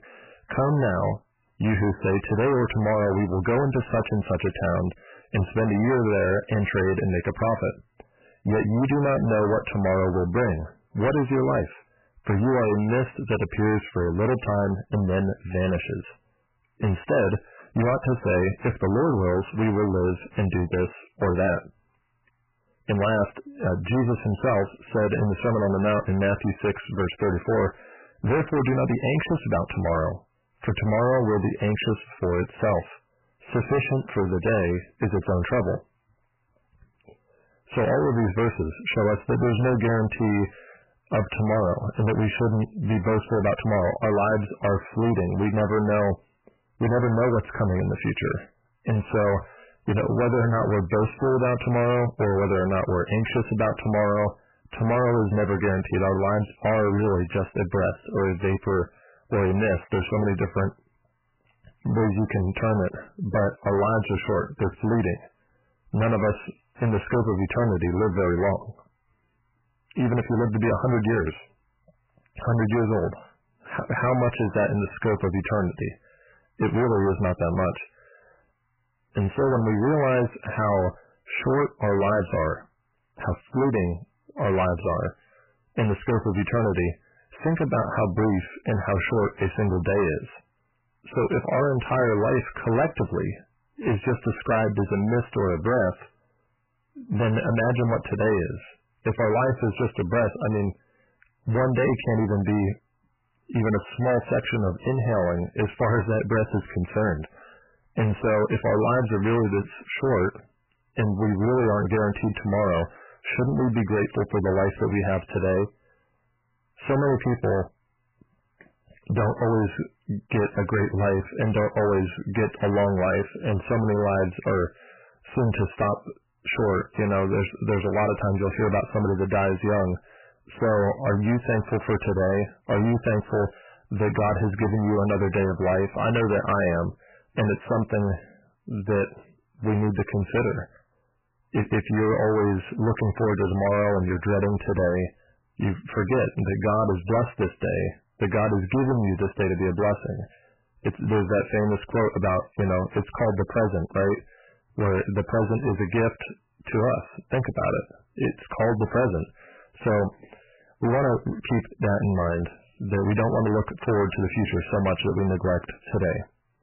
Come now, you who say, Today or tomorrow we will go into such and such a town, and spend a year there, and trade and make a profit. Yet you do not know what tomorrow will bring. What is your life? For you are a mist that appears for a little time and then vanishes. Instead, you ought to say, if the Lord wills, we will live and do this or that. And last, uh, Jesus himself said in the Sermon on the Mount in Matthew 6, verse 34, Therefore do not be anxious about tomorrow, for tomorrow will be anxious for itself. Sufficient for the day is its own trouble. So all of these verses show us that there's no guarantee of tomorrow and that we shouldn't be boastful about tomorrow. Our lives are fleeting, we never know. We never know what's coming in the future, and so, you know, whether or not we're boastful about tomorrow, or whether or not we're anxious about tomorrow, tomorrow is never guaranteed. Our lives are really just a breath, or a vapor, or a mist. There's so many different ways you can term it, but our lives are short. They're fleeting. None of us, in the scope of eternity, live very long. Even if you live to be a hundred years, hundred years old, how, how much is that in the scope of eternity? It really is not that much. And so, when we realize how short our lives are, how fleeting our lives are in the scope of eternity, think about how brief and how short a single day is. So, if our entire life collectively is just described as a mist or a breath, then imagine what today is. If our life is just a breath, I mean, one day can't even be even a small section of inhaling as far as that breath is concerned and so if our lives are really this short and we really aren't guaranteed tomorrow shouldn't we be grateful for the life that we have today so many people don't always get a great life and don't always get a long life and so many lives are seem to stop short you know there's there's a lot of times you'll hear about somebody that dies young so are you thankful for today? Are you thankful that God has given you another day of life? I know that I am. And it's something that we need to consider. If, if you're always looking forward to tomorrow and you're dreading today, you forget that God is blessed this day, that God has given you this day to be a blessing. It's there's that famous quote about, you know, it's called the present, right, where the present is a gift to us. Think about it. It's called the present. So, we want to keep that in mind that we don't want to look forward to the future so much that we neglect today